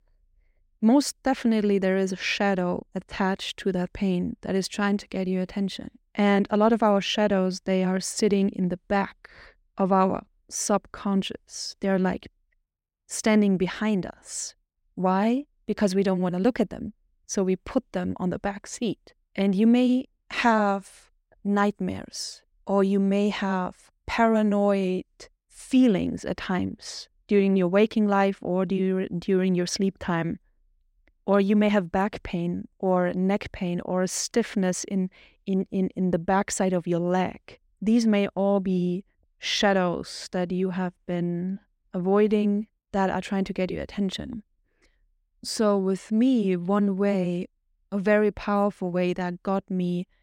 Most definitely, there is a shadow attached to that pain that is trying to get your attention. And a lot of our shadows, they are sitting in the back of our subconscious. They're like standing behind us. Why? Because we don't want to look at them. So we put them on the back seat. And you may have nightmares, or you may have paranoid feelings at times during your waking life, or dur- during your sleep time, or you may have back pain, or neck pain, or stiffness in in in in the backside of your leg. These may all be shadows that you have been avoiding that are trying to get your attention. So, with me, one way, a very powerful way that got me